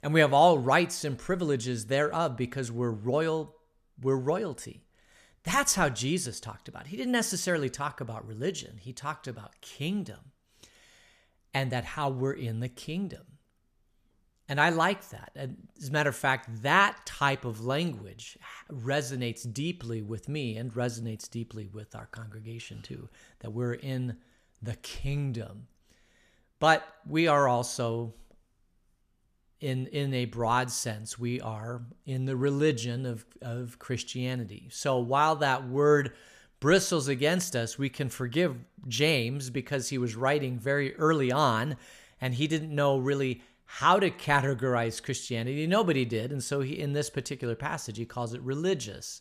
And we have all rights and privileges thereof because we're royal, we're royalty that's how jesus talked about it. he didn't necessarily talk about religion he talked about kingdom and that how we're in the kingdom and i like that and as a matter of fact that type of language resonates deeply with me and resonates deeply with our congregation too that we're in the kingdom but we are also in, in a broad sense, we are in the religion of, of Christianity. So while that word bristles against us, we can forgive James because he was writing very early on and he didn't know really how to categorize Christianity. Nobody did. And so he in this particular passage, he calls it religious